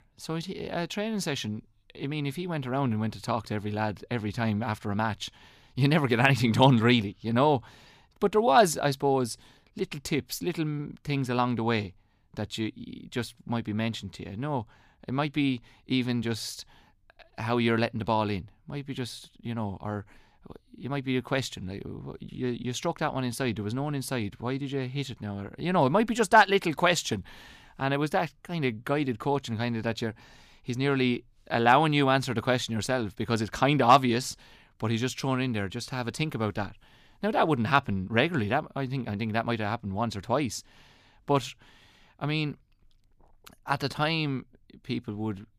so a training session. I mean, if he went around and went to talk to every lad every time after a match, you never get anything done really, you know. But there was, I suppose. Little tips, little things along the way that you, you just might be mentioned to you. No, it might be even just how you're letting the ball in. It might be just, you know, or it might be a question. Like You you struck that one inside, there was no one inside, why did you hit it now? You know, it might be just that little question. And it was that kind of guided coaching kind of that you're, he's nearly allowing you answer the question yourself because it's kind of obvious, but he's just thrown in there just to have a think about that now that wouldn't happen regularly. That I think I think that might have happened once or twice, but I mean, at the time, people would